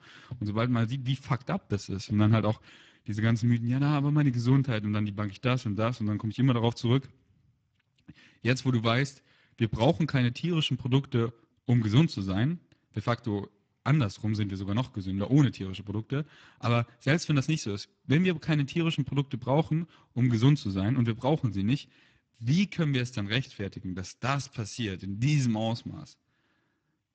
Und sobald man sieht, wie fucked up das ist und dann halt auch. Diese ganzen Mythen, ja, aber meine Gesundheit und dann die Bank ich das und das und dann komme ich immer darauf zurück. Jetzt, wo du weißt, wir brauchen keine tierischen Produkte, um gesund zu sein, de facto andersrum sind wir sogar noch gesünder ohne tierische Produkte, aber selbst wenn das nicht so ist, wenn wir keine tierischen Produkte brauchen, um gesund zu sein und wir brauchen sie nicht, wie können wir es dann rechtfertigen, dass das passiert in diesem Ausmaß?